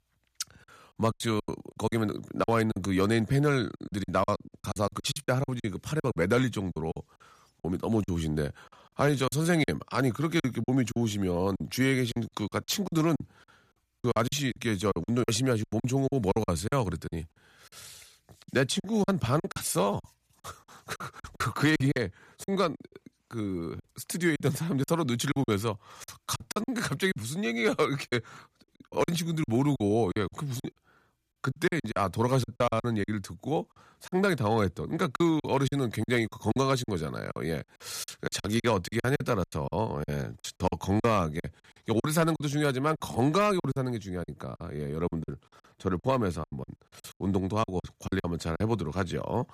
막저 거기면 나와 있는 그 연예인 패널들이 나와 가서 그 70대 할아버지 그 팔에 막 매달릴 정도로 몸이 너무 좋으신데 아니 저 선생님, 아니 그렇게 이렇게 몸이 좋으시면 주위에 계신 그 친구들은 그 아저씨 이저 운동 열심히 하시고 몸 좋은 거 보고 뭐로 가세요? 그랬더니 내 친구 한 반은 갔어. 그, 그, 그 얘기에 순간 그 스튜디오에 있던 사람들 서로 눈치를 보면서 갔다는 게 갑자기 무슨 얘기야. 이렇게 어린 친구들 모르고, 예, 그 무슨, 그때 이제 아, 돌아가셨다는 얘기를 듣고, 상당히 당황했던. 그러니까 그 어르신은 굉장히 건강하신 거잖아요. 예, 자기가 어떻게 하냐에 따라서 예. 더 건강하게 오래 사는 것도 중요하지만 건강하게 오래 사는 게 중요하니까 예, 여러분들 저를 포함해서 한번 운동도 하고 관리 한번 잘 해보도록 하죠.